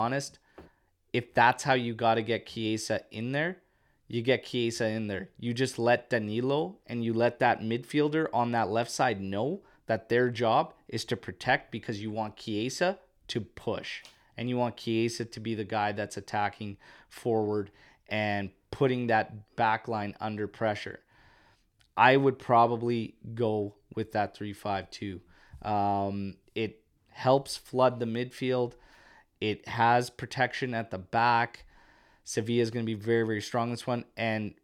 if that's how you got to get kiesa in there you get kiesa in there you just let danilo and you let that midfielder on that left side know that their job is to protect because you want kiesa to push and you want kiesa to be the guy that's attacking forward and putting that back line under pressure i would probably go with that three, five, two. Um helps flood the midfield it has protection at the back Sevilla is going to be very very strong this one and